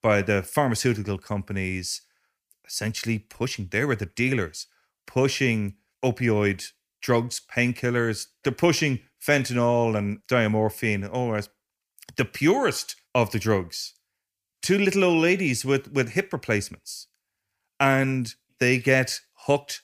by the pharmaceutical companies essentially pushing. They were the dealers pushing opioid drugs, painkillers. They're pushing fentanyl and diamorphine. And all those, the purest of the drugs. Two little old ladies with, with hip replacements and they get Hooked